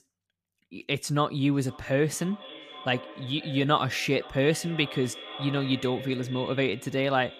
it's not you as a person like you, you're not a shit person because you know you don't feel as motivated today. Like,